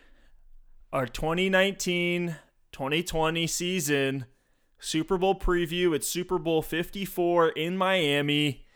Our 2019 2020 season Super Bowl preview. It's Super Bowl 54 in Miami.